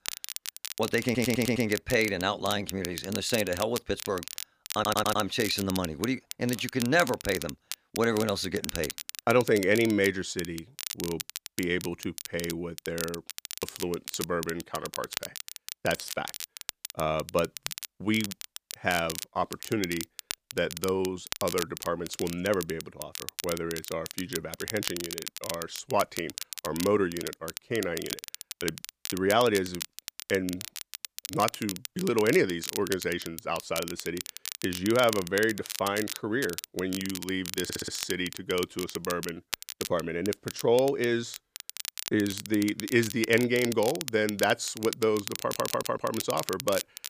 what they can get paid in outlying communities, and they're saying, "To hell with Pittsburgh, I'm chasing the money." What do you, and that you can never pay them what everyone else is getting paid. I don't think any major city will be able to pay what their affluent suburban counterparts pay. That's fact. Uh, but we have opportunity. That those other departments will never be able to offer, whether it's our fugitive apprehension unit, our SWAT team, our motor unit, our canine unit. The, the reality is, and not to belittle any of these organizations outside of the city, is you have a very defined career when you leave this city to go to a suburban department. And if patrol is, is, the, is the end game goal, then that's what those departments offer. But